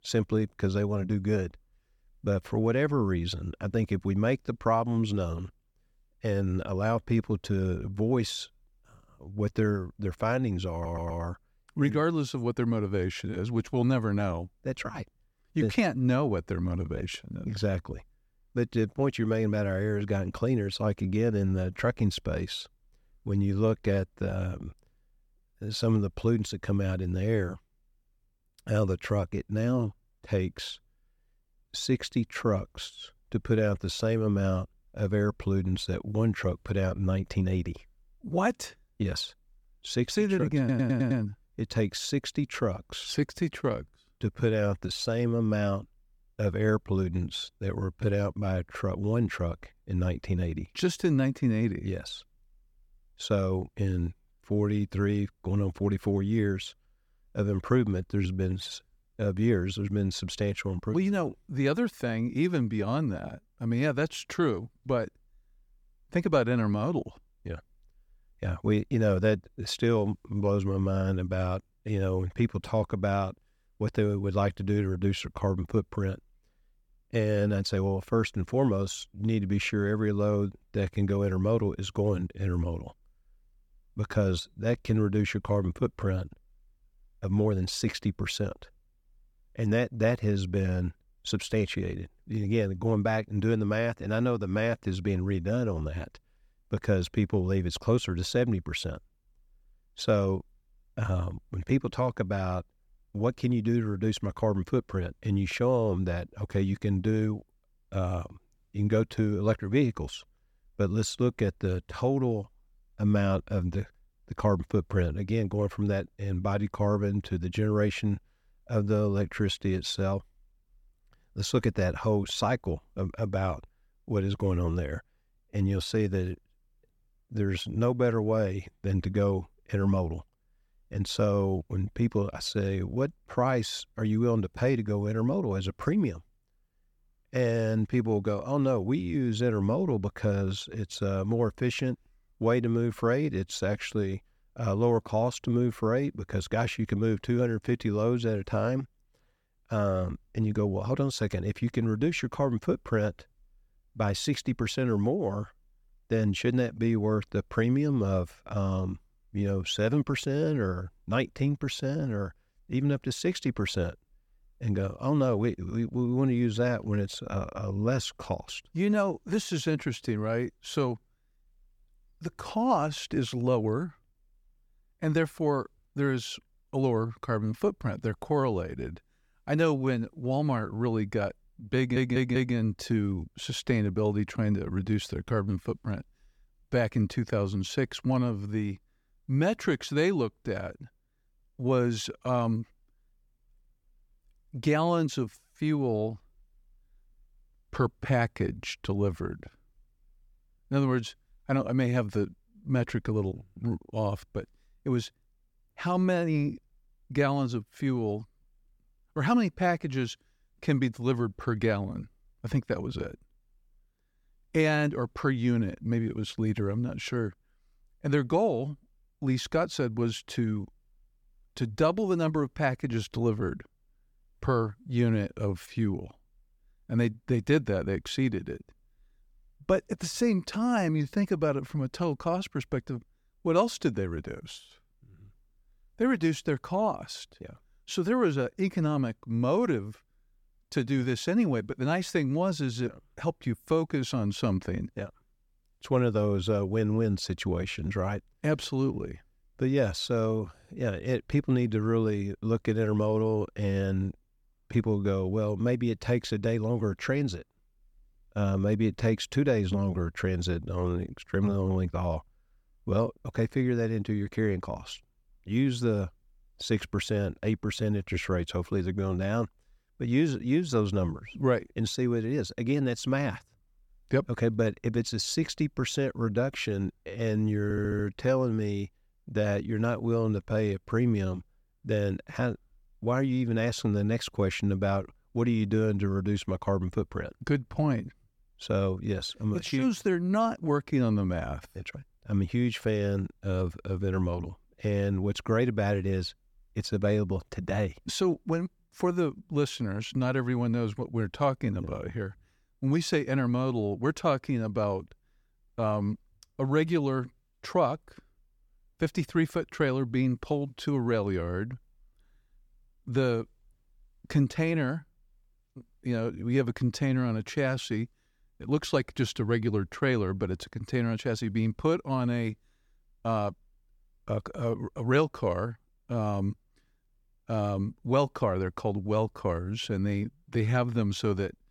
simply because they want to do good. but for whatever reason, i think if we make the problems known and allow people to voice, what their their findings are. Regardless of what their motivation is, which we'll never know. That's right. You That's can't know what their motivation is. Exactly. But the point you're making about our air has gotten cleaner. It's like, again, in the trucking space, when you look at um, some of the pollutants that come out in the air out of the truck, it now takes 60 trucks to put out the same amount of air pollutants that one truck put out in 1980. What? Yes. 60 that trucks. again it takes 60 trucks 60 trucks to put out the same amount of air pollutants that were put out by a truck. one truck in 1980 just in 1980 yes so in 43 going on 44 years of improvement there's been of years there's been substantial improvement well you know the other thing even beyond that i mean yeah that's true but think about intermodal yeah, we you know that still blows my mind about you know when people talk about what they would like to do to reduce their carbon footprint, and I'd say well first and foremost you need to be sure every load that can go intermodal is going intermodal, because that can reduce your carbon footprint of more than sixty percent, and that that has been substantiated and again going back and doing the math, and I know the math is being redone on that because people believe it's closer to 70%. So um, when people talk about, what can you do to reduce my carbon footprint? And you show them that, okay, you can do, uh, you can go to electric vehicles, but let's look at the total amount of the, the carbon footprint. Again, going from that embodied carbon to the generation of the electricity itself. Let's look at that whole cycle of, about what is going on there. And you'll see that, it, there's no better way than to go intermodal. And so when people I say, What price are you willing to pay to go intermodal as a premium? And people go, Oh, no, we use intermodal because it's a more efficient way to move freight. It's actually a lower cost to move freight because, gosh, you can move 250 loads at a time. Um, and you go, Well, hold on a second. If you can reduce your carbon footprint by 60% or more, then shouldn't that be worth the premium of, um, you know, 7% or 19% or even up to 60% and go, oh, no, we, we, we want to use that when it's a, a less cost. You know, this is interesting, right? So the cost is lower and therefore there is a lower carbon footprint. They're correlated. I know when Walmart really got big into sustainability, trying to reduce their carbon footprint, Back in 2006, one of the metrics they looked at was um, gallons of fuel per package delivered. In other words, I, don't, I may have the metric a little off, but it was how many gallons of fuel or how many packages can be delivered per gallon. I think that was it. And/or per unit, maybe it was liter, I'm not sure. And their goal, Lee Scott said, was to to double the number of packages delivered per unit of fuel. And they, they did that, they exceeded it. But at the same time, you think about it from a total cost perspective: what else did they reduce? Mm-hmm. They reduced their cost. Yeah. So there was an economic motive. To do this anyway, but the nice thing was is it helped you focus on something. Yeah. It's one of those uh, win win situations, right? Absolutely. But yeah, so yeah, it, people need to really look at intermodal and people go, well, maybe it takes a day longer transit. Uh, maybe it takes two days longer transit on an extremely mm-hmm. long length haul. Well, okay, figure that into your carrying costs. Use the six percent, eight percent interest rates. Hopefully they're going down. But use use those numbers. Right. And see what it is. Again, that's math. Yep. Okay, but if it's a sixty percent reduction and you're telling me that you're not willing to pay a premium, then how why are you even asking the next question about what are you doing to reduce my carbon footprint? Good point. So yes. But shows they're not working on the math. That's right. I'm a huge fan of, of intermodal. And what's great about it is it's available today. So when for the listeners, not everyone knows what we're talking yeah. about here. When we say intermodal, we're talking about um, a regular truck, 53 foot trailer being pulled to a rail yard. The container, you know, we have a container on a chassis. It looks like just a regular trailer, but it's a container on a chassis being put on a, uh, a, a, a rail car. Um, um, well car, they're called well cars, and they, they have them so that